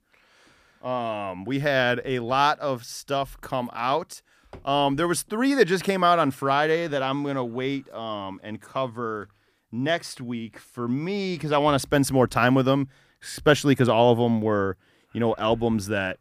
um we had a lot of stuff come out um there was three that just came out on friday that i'm gonna wait um and cover next week for me because i want to spend some more time with them especially because all of them were you know albums that